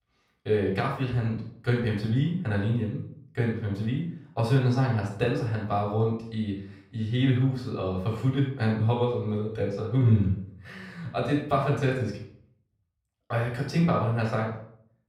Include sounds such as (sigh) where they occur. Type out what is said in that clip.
øh, Garfield han går ind på MTV, han er alene hjemme, går ind på MTV og så er den sang her danser han bare rundt i, i hele huset og for footie, han hopper sådan med og danser hunden. Mm. (laughs) og det er bare fantastisk. Og jeg tænkte bare på den her sang,